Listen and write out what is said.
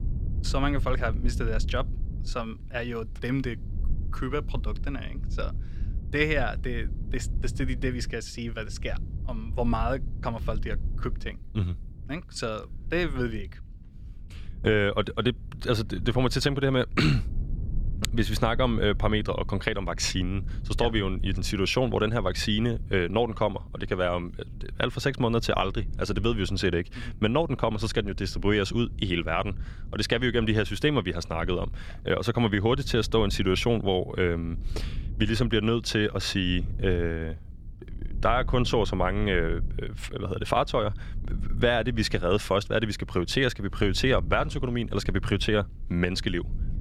så mange folk har mistet deres job, som er jo dem, der køber produkterne. Ikke? Så det her det er det, det, det, det vi skal sige, hvad der sker om hvor meget kommer folk til at købe ting. Mm-hmm. Så det ved vi ikke. Øh, og det, og det, altså det, det får mig til at tænke på det her med, hvis vi snakker om øh, parametre og konkret om vaccinen, så står ja. vi jo i den situation, hvor den her vaccine, øh, når den kommer, og det kan være om, øh, alt fra seks måneder til aldrig, altså det ved vi jo sådan set ikke, mm-hmm. men når den kommer, så skal den jo distribueres ud i hele verden. Og det skal vi jo gennem de her systemer, vi har snakket om. Øh, og så kommer vi hurtigt til at stå i en situation, hvor øh, vi ligesom bliver nødt til at sige... Øh, der er kun så og så mange hvad hedder det, fartøjer. Hvad er det, vi skal redde først? Hvad er det, vi skal prioritere? Skal vi prioritere verdensøkonomien, eller skal vi prioritere menneskeliv?